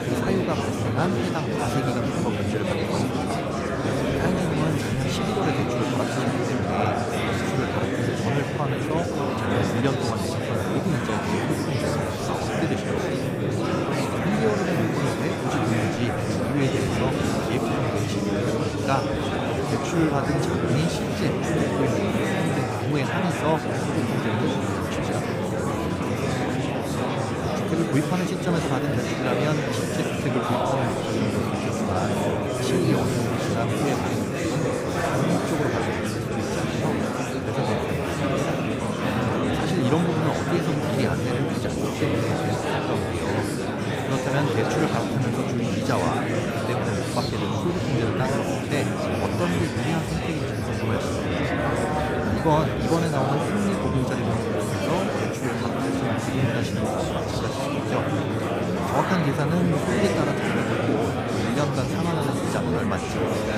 그 사유가 발생한 해당 과세기간부터 공제를 받을 수 없습니다. 사연자님은 작년 11월에 대출을 갈아타셨기 때문에 대출을 갈아타기 전을 포함해서 작년 1년 동안 내셨던 모든 이자에 대해 소득공제를 받을 수가 없게 되신 거고요. 3개월이라는 요건을 왜 굳이 두는지 그 이유에 대해서 기획재정부에 질의를 해보니까 대출받은 자금이 실제 주택 구입 용도에 사용된 경우에 한해서 소득 공제를 해주기 위한 취지라서 그렇다는 답변이 있었습니다. 주택을 구입하는 시점에서 받은 대출이라면 실제 주택을 구입하는 목적이라고 볼수 있겠지만 시일이 어느 정도 지난 후에 받은 대출은 다른 목적으로 받은 대출일 수도 있잖아요. 그래서 그렇다는 게 이유입니다. 사실 이런 부분은 어디에서도 미리 안내를 해주지 않기 때문에 꽤 안타까운데요. 그렇다면 대출을 갈아타면서 줄인 이자와 그 때문에 못 받게 되는 소득공제를 따져봤을 때 어떤 게 유리한 선택인지도 궁금해하실 겁니다. 이건 이번에 나오는 특례보금자리론을 비롯해서 대출을 갈아탈지 말지 고민하시는 분들도 마찬가지시겠죠. 정확한 계산은 소득에 따라 차이가 크고 또 1년간 상환하는 이자는 얼만지